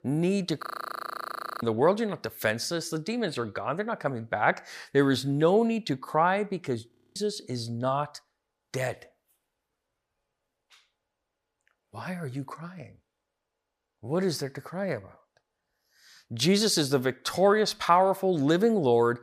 need to cry. in the world. You're not defenseless. The demons are gone. They're not coming back. There is no need to cry because Jesus is not dead. Why are you crying? What is there to cry about? Jesus is the victorious, powerful, living Lord,